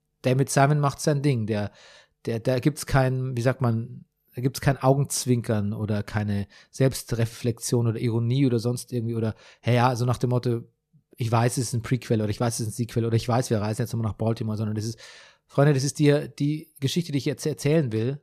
Der mit Simon macht sein Ding. Der der da gibt's kein, wie sagt man, da gibt's kein Augenzwinkern oder keine Selbstreflexion oder Ironie oder sonst irgendwie oder. Hey ja, so nach dem Motto. Ich weiß, es ist ein Prequel oder ich weiß, es ist ein Sequel oder ich weiß, wir reisen jetzt immer nach Baltimore, sondern das ist, Freunde, das ist dir die Geschichte, die ich jetzt erzählen will.